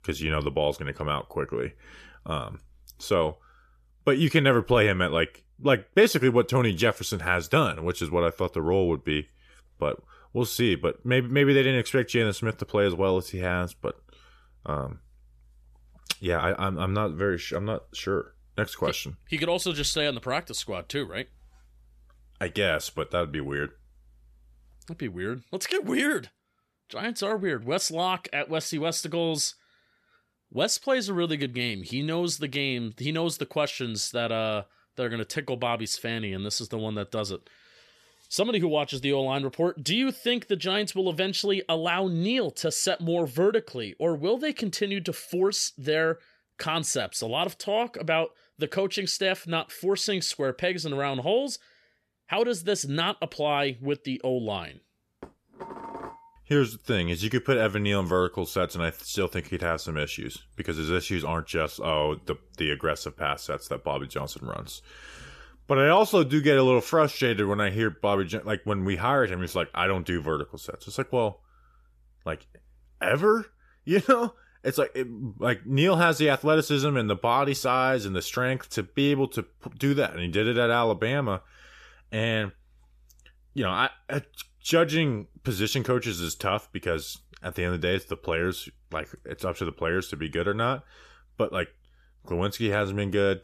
you know the ball's going to come out quickly. Um, so, but you can never play him at like like basically what Tony Jefferson has done, which is what I thought the role would be. But we'll see. But maybe maybe they didn't expect Jalen Smith to play as well as he has. But, um. Yeah, I, I'm. I'm not very. Sh- I'm not sure. Next question. He could also just stay on the practice squad too, right? I guess, but that'd be weird. That'd be weird. Let's get weird. Giants are weird. West Lock at Westy Westicles. West plays a really good game. He knows the game. He knows the questions that uh that are gonna tickle Bobby's fanny, and this is the one that does it. Somebody who watches the O-line report, do you think the Giants will eventually allow Neal to set more vertically, or will they continue to force their concepts? A lot of talk about the coaching staff not forcing square pegs and round holes. How does this not apply with the O-line? Here's the thing is you could put Evan Neal in vertical sets, and I still think he'd have some issues because his issues aren't just oh the the aggressive pass sets that Bobby Johnson runs. But I also do get a little frustrated when I hear Bobby, like when we hired him, he's like, I don't do vertical sets. It's like, well, like ever, you know, it's like, it, like Neil has the athleticism and the body size and the strength to be able to do that. And he did it at Alabama. And, you know, I, I judging position coaches is tough because at the end of the day, it's the players, like it's up to the players to be good or not. But like, Glowinski hasn't been good.